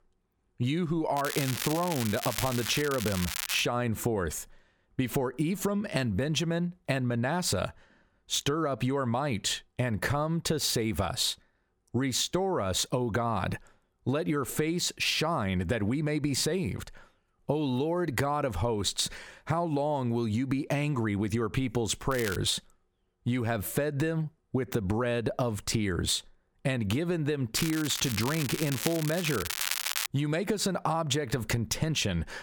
you who are enthroned upon the cherubim, shine forth. Before Ephraim and Benjamin and Manasseh, stir up your might and come to save us. Restore us, O God, let your face shine that we may be saved. O Lord God of hosts, how long will you be angry with your people's prayers? You have fed them with the bread of tears, and given them tears to drink in full measure. You make us an object of contention